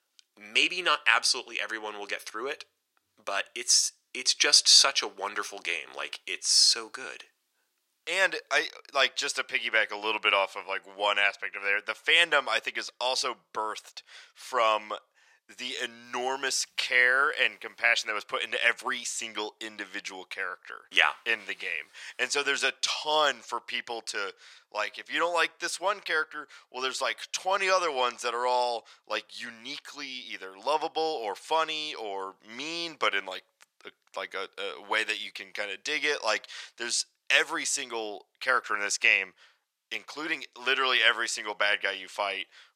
maybe not absolutely everyone will get through it but it's it's just such a wonderful game like it's so good and i like just to piggyback a little bit off of like one aspect of there the fandom i think is also birthed from the enormous care and compassion that was put into every single individual character yeah. in the game. And so there's a ton for people to like if you don't like this one character, well there's like 20 other ones that are all like uniquely either lovable or funny or mean but in like a, like a, a way that you can kind of dig it. Like there's every single character in this game including literally every single bad guy you fight